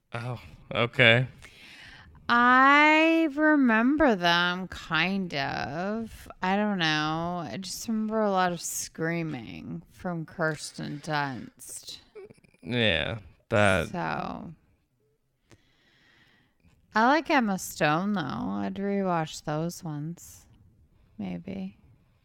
Oh, okay. I remember them kind of. I don't know. I just remember a lot of screaming from Kirsten Dunst. Yeah, that. So, I like Emma Stone though. I'd rewatch those ones, maybe.